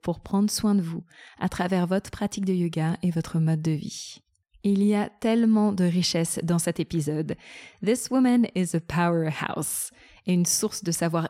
pour prendre soin de vous à travers votre pratique de yoga et votre mode de vie. Il y a tellement de richesses dans cet épisode. This woman is a powerhouse et une source de savoir